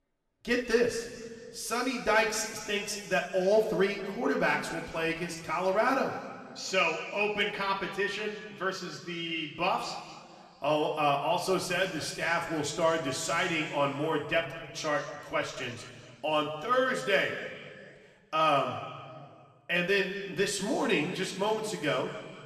get this, Sonny Dykes thinks that all three quarterbacks will play against Colorado, so open competition versus the Buffs. Oh, uh, also said the staff will start deciding on more depth chart questions on Thursday, um, and then this morning, just moments ago.